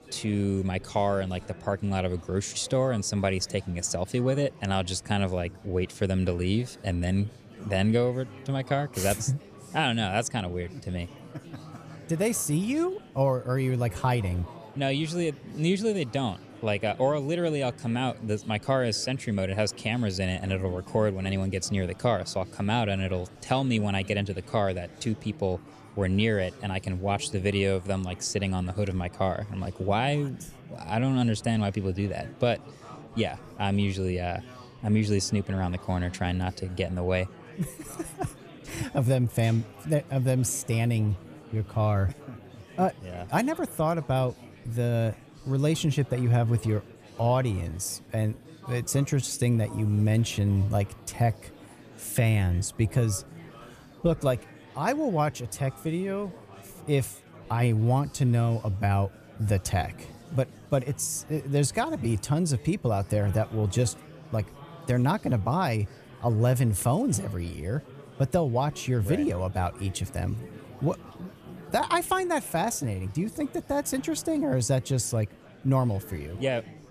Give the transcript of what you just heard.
to my car and like the parking lot of a grocery store and somebody's taking a selfie with it and i'll just kind of like wait for them to leave and then then go over to my car because that's i don't know that's kind of weird to me did they see you or are you like hiding no usually usually they don't like uh, or literally, I'll come out. This, my car is Sentry mode. It has cameras in it, and it'll record when anyone gets near the car. So I'll come out, and it'll tell me when I get into the car that two people were near it, and I can watch the video of them like sitting on the hood of my car. I'm like, why? What? I don't understand why people do that. But yeah, I'm usually uh, I'm usually snooping around the corner, trying not to get in the way of them fam of them standing your car. Uh, yeah. I never thought about the. Relationship that you have with your audience. And it's interesting that you mention like tech fans because look, like I will watch a tech video if I want to know about the tech. But, but it's it, there's got to be tons of people out there that will just like they're not going to buy 11 phones every year, but they'll watch your right. video about each of them what that i find that fascinating do you think that that's interesting or is that just like normal for you yeah